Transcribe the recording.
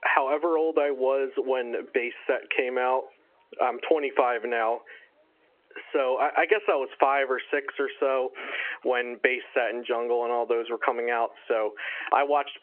However old I was when Base Set came out, I'm 25 now. So I guess I was five or six or so when base set and jungle and all those were coming out. So I watched